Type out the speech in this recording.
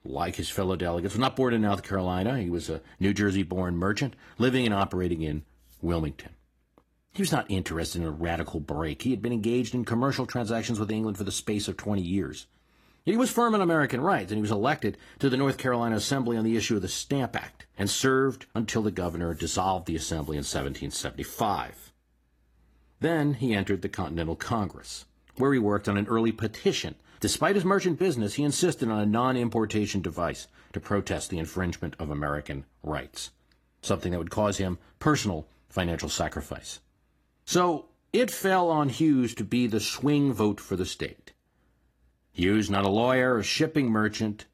like his fellow delegates, was not born in North Carolina. He was a New Jersey born merchant living and operating in Wilmington. He was not interested in a radical break. He had been engaged in commercial transactions with England for the space of 20 years. He was firm on American rights and he was elected to the North Carolina assembly on the issue of the Stamp Act and served until the governor dissolved the assembly in 1775. Then he entered the Continental Congress where he worked on an early petition. Despite his merchant business, he insisted on a non-importation device to protest the infringement of American rights, something that would cause him personal financial sacrifice. So, it fell on Hughes to be the swing vote for the state. Hughes, not a lawyer or a shipping merchant,